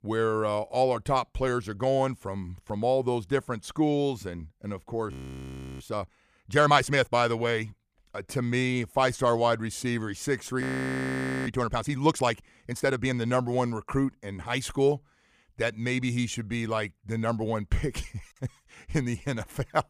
Where uh, all our top players are going from from all those different schools, and and of course uh, Jeremiah Smith, by the way, uh, to me five-star wide receiver, He's 6'3", 200 pounds. He looks like instead of being the number one recruit in high school, that maybe he should be like the number one pick in the NFL.